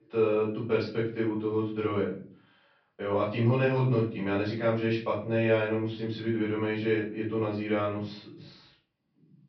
tu perspektivu toho zdroje. Jo A tím ho nehodnotím. Já neříkám, že je špatný, já jenom musím si být vědomý, že je to nazíráno s, s